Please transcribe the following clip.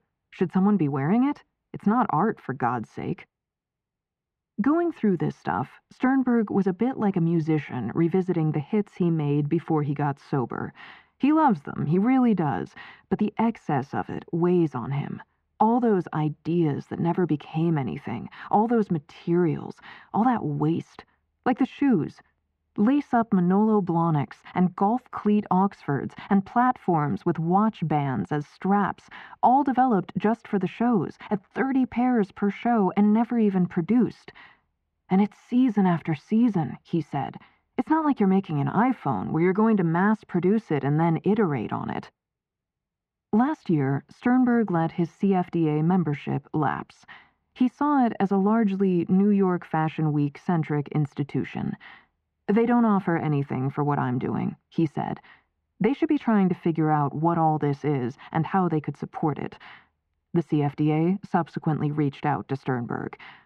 Should someone be wearing it? It's not art, for God's sake. Going through this stuff, Sternberg was a bit like a musician revisiting the hits he made before he got sober. He loves them, he really does, but the excess of it weighs on him. All those ideas that never became anything, all those materials, all that waste. Like the shoes lace up manolo blahniks and golf cleat oxfords and platforms with watch bands as straps all developed just for the shows at thirty pairs per show and never even produced. and it's season after season he said it's not like you're making an iphone where you're going to mass produce it and then iterate on it. last year sternberg let his cfda membership lapse he saw it as a largely new york fashion week centric institution. They don't offer anything for what I'm doing, he said. They should be trying to figure out what all this is and how they could support it. The CFDA subsequently reached out to Sternberg.